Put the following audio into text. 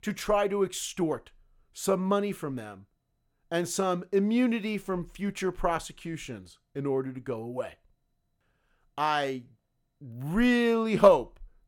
to try to extort some money from them and some immunity from future prosecutions in order to go away. I really hope.